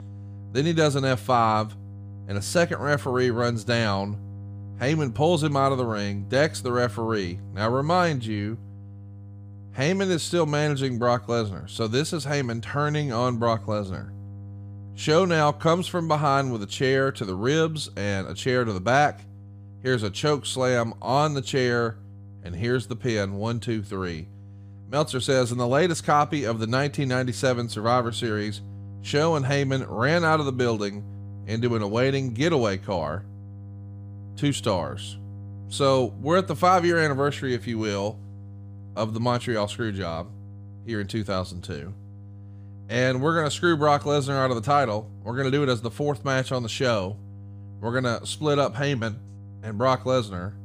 Then he does an F5, and a second referee runs down. Heyman pulls him out of the ring, decks the referee. Now, remind you, Heyman is still managing Brock Lesnar, so this is Heyman turning on Brock Lesnar. Show now comes from behind with a chair to the ribs and a chair to the back. Here's a choke slam on the chair, and here's the pin one, two, three. Meltzer says In the latest copy of the 1997 Survivor Series, Show and Heyman ran out of the building into an awaiting getaway car. Two stars. So we're at the five year anniversary, if you will, of the Montreal screw job here in 2002. And we're going to screw Brock Lesnar out of the title. We're going to do it as the fourth match on the show. We're going to split up Heyman and Brock Lesnar.